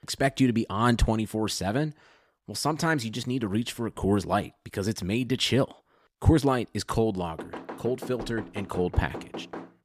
expect you to be on 24 7. Well, sometimes you just need to reach for a Coors Light because it's made to chill. Coors Light is cold lagered, cold filtered, and cold packaged.